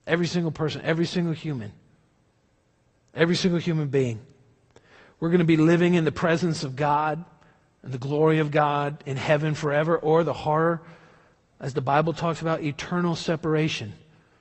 every single person every single human every single human being we're going to be living in the presence of God and the glory of God in heaven forever, or the horror, as the Bible talks about, eternal separation